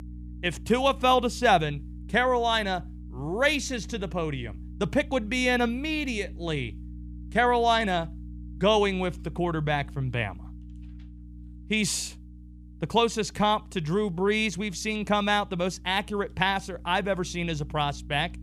if Tua fell to seven, Carolina races to the podium. The pick would be in immediately. Carolina going with the quarterback from Bama. He's the closest comp to Drew Brees we've seen come out, the most accurate passer I've ever seen as a prospect.